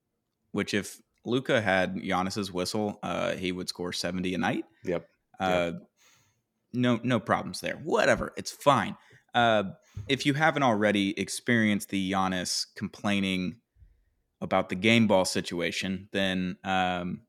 which if Luca had Giannis's whistle, uh, he would score 70 a night. Yep. Uh, yep. no, no problems there. Whatever. It's fine. Uh, if you haven't already experienced the Giannis complaining about the game ball situation, then, um,